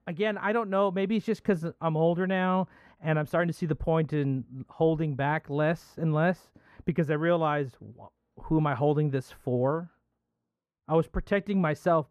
again i don't know maybe it's just because i'm older now and i'm starting to see the point in holding back less and less because i realized wh- who am i holding this for i was protecting myself